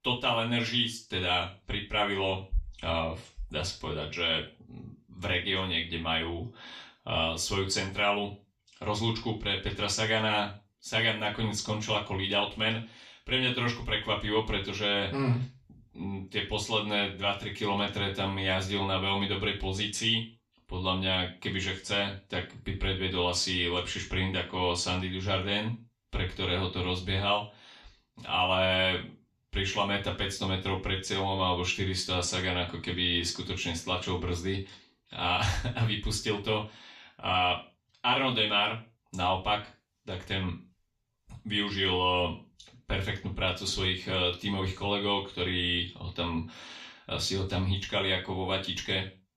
Total Energy teda pripravilo, uh, dá sa povedať, že v regióne, kde majú uh, svoju centrálu, rozlúčku pre Petra Sagana. Sagan nakoniec skončil ako lead outman. Pre mňa trošku prekvapivo, pretože mm. tie posledné 2-3 kilometre tam jazdil na veľmi dobrej pozícii. Podľa mňa, kebyže chce, tak by predvedol asi lepší sprint ako Sandy Dužardén, pre ktorého to rozbiehal ale prišla meta 500 metrov pred cieľom alebo 400 a Sagan ako keby skutočne stlačil brzdy a, a vypustil to. A Arno Demar naopak, tak ten využil perfektnú prácu svojich tímových kolegov, ktorí ho tam, si ho tam hyčkali ako vo vatičke